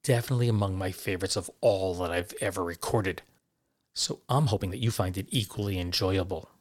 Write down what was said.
Definitely among my favorites of all that I've ever recorded. So I'm hoping that you find it equally enjoyable.